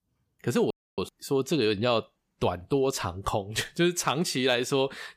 ，可是我说这个有点叫短多长空，就是长期来说